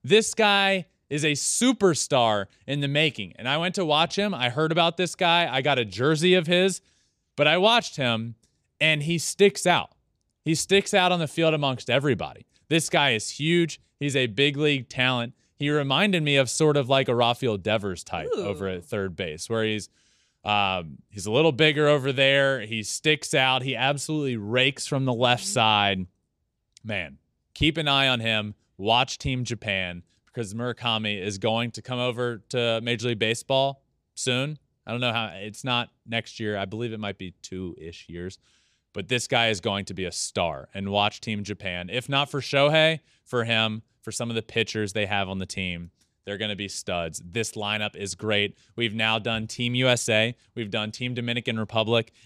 This guy is a superstar in the making. And I went to watch him. I heard about this guy. I got a jersey of his, but I watched him and he sticks out. He sticks out on the field amongst everybody this guy is huge he's a big league talent he reminded me of sort of like a rafael devers type Ooh. over at third base where he's um, he's a little bigger over there he sticks out he absolutely rakes from the left side man keep an eye on him watch team japan because murakami is going to come over to major league baseball soon i don't know how it's not next year i believe it might be two-ish years but this guy is going to be a star and watch team Japan. If not for Shohei, for him, for some of the pitchers they have on the team, they're going to be studs. This lineup is great. We've now done team USA, we've done team Dominican Republic,